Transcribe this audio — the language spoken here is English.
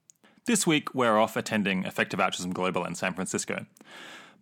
This week, we're off attending Effective Altruism Global in San Francisco,